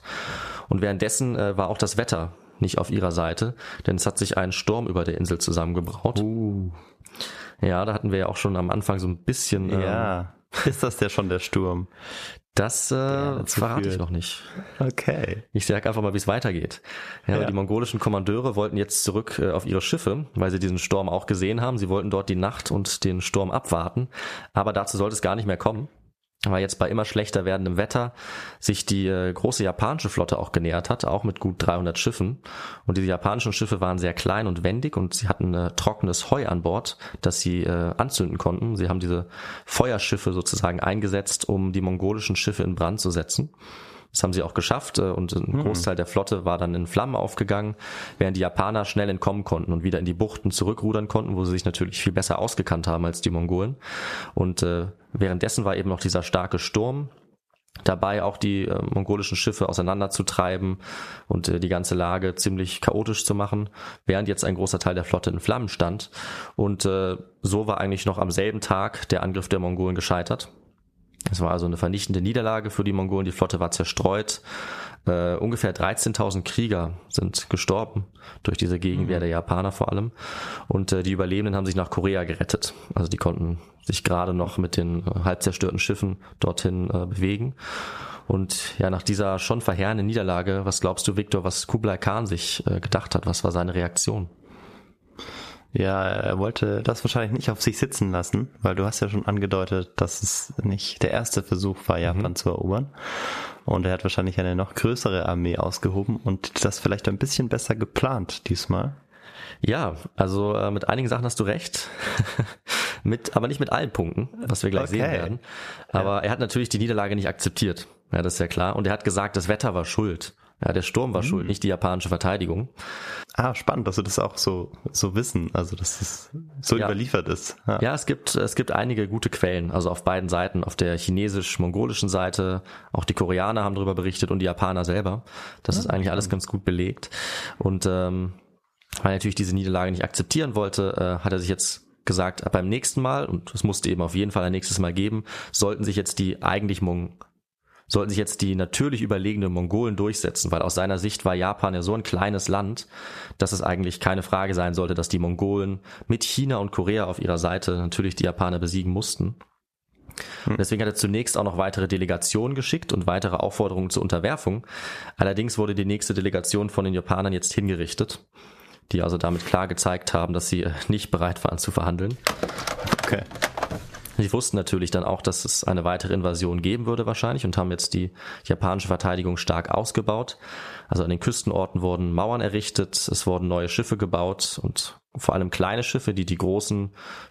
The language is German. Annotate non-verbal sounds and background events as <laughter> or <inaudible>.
Und währenddessen äh, war auch das Wetter nicht auf ihrer Seite, denn es hat sich ein Sturm über der Insel zusammengebraut. Uh. Ja, da hatten wir ja auch schon am Anfang so ein bisschen. Ähm, ja, ist das der schon der Sturm? Das, äh, der, das verrate fühlt. ich noch nicht. Okay. Ich sage einfach mal, wie es weitergeht. Ja, ja. Die mongolischen Kommandeure wollten jetzt zurück äh, auf ihre Schiffe, weil sie diesen Sturm auch gesehen haben. Sie wollten dort die Nacht und den Sturm abwarten. Aber dazu sollte es gar nicht mehr kommen, weil jetzt bei immer schlechter werdendem Wetter sich die äh, große japanische Flotte auch genähert hat, auch mit gut 300 Schiffen. Und diese japanischen Schiffe waren sehr klein und wendig und sie hatten äh, trockenes Heu an Bord, das sie äh, anzünden konnten. Sie haben diese Feuerschiffe sozusagen eingesetzt, um die mongolischen Schiffe in Brand zu setzen. Das haben sie auch geschafft äh, und ein Großteil der Flotte war dann in Flammen aufgegangen, während die Japaner schnell entkommen konnten und wieder in die Buchten zurückrudern konnten, wo sie sich natürlich viel besser ausgekannt haben als die Mongolen. Und äh, währenddessen war eben noch dieser starke Sturm dabei, auch die äh, mongolischen Schiffe auseinanderzutreiben und äh, die ganze Lage ziemlich chaotisch zu machen, während jetzt ein großer Teil der Flotte in Flammen stand. Und äh, so war eigentlich noch am selben Tag der Angriff der Mongolen gescheitert. Es war also eine vernichtende Niederlage für die Mongolen, die Flotte war zerstreut, äh, ungefähr 13.000 Krieger sind gestorben durch diese Gegenwehr mhm. der Japaner vor allem und äh, die Überlebenden haben sich nach Korea gerettet, also die konnten sich gerade noch mit den äh, halb zerstörten Schiffen dorthin äh, bewegen und ja nach dieser schon verheerenden Niederlage, was glaubst du Viktor, was Kublai Khan sich äh, gedacht hat, was war seine Reaktion? Ja, er wollte das wahrscheinlich nicht auf sich sitzen lassen, weil du hast ja schon angedeutet, dass es nicht der erste Versuch war, Japan mhm. zu erobern. Und er hat wahrscheinlich eine noch größere Armee ausgehoben und das vielleicht ein bisschen besser geplant diesmal. Ja, also äh, mit einigen Sachen hast du recht. <laughs> mit, aber nicht mit allen Punkten, was wir gleich okay. sehen werden. Aber ja. er hat natürlich die Niederlage nicht akzeptiert. Ja, das ist ja klar. Und er hat gesagt, das Wetter war schuld. Ja, der Sturm war mhm. schuld, nicht die japanische Verteidigung. Ah, spannend, dass du das auch so so wissen. Also das es so ja. überliefert ist. Ja. ja, es gibt es gibt einige gute Quellen. Also auf beiden Seiten, auf der chinesisch-mongolischen Seite, auch die Koreaner haben darüber berichtet und die Japaner selber. Das ja, ist eigentlich alles bin. ganz gut belegt. Und ähm, weil er natürlich diese Niederlage nicht akzeptieren wollte, äh, hat er sich jetzt gesagt: Beim nächsten Mal und es musste eben auf jeden Fall ein nächstes Mal geben, sollten sich jetzt die eigentlich mong sollten sich jetzt die natürlich überlegenen Mongolen durchsetzen, weil aus seiner Sicht war Japan ja so ein kleines Land. Dass es eigentlich keine Frage sein sollte, dass die Mongolen mit China und Korea auf ihrer Seite natürlich die Japaner besiegen mussten. Und deswegen hat er zunächst auch noch weitere Delegationen geschickt und weitere Aufforderungen zur Unterwerfung. Allerdings wurde die nächste Delegation von den Japanern jetzt hingerichtet, die also damit klar gezeigt haben, dass sie nicht bereit waren zu verhandeln. Okay. Sie wussten natürlich dann auch, dass es eine weitere Invasion geben würde, wahrscheinlich, und haben jetzt die japanische Verteidigung stark ausgebaut. Also an den Küstenorten wurden Mauern errichtet, es wurden neue Schiffe gebaut und vor allem kleine Schiffe, die die großen